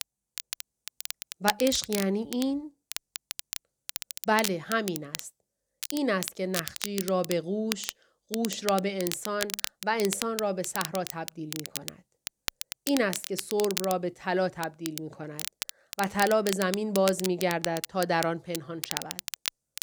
و عشق یعنی این؟ بله همین است این است که نخجیر را به قوش گوش را به انسان و انسان را به صحرا تبدیل می کند. این است که سرب را به طلا تبدیل می کند. و طلا به زمین باز می گردد تا در آن پنهان شود.